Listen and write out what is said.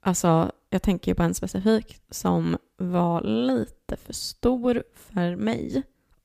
alltså jag tänker ju på en specifik som var lite för stor för mig.